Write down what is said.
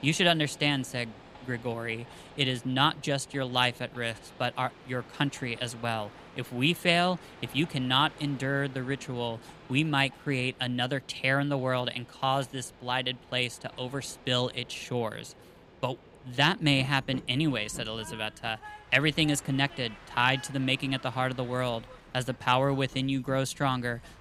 You should understand, said. Grigori, it is not just your life at risk, but our, your country as well. If we fail, if you cannot endure the ritual, we might create another tear in the world and cause this blighted place to overspill its shores. But that may happen anyway, said Elizabetta. Everything is connected, tied to the making at the heart of the world. As the power within you grows stronger,